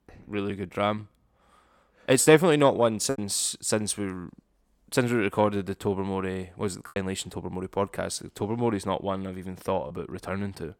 really good dram. It's definitely not one since since we since we recorded the Tobermory was it the Clan and Tobermory podcast. The Tobermory's not one I've even thought about returning to.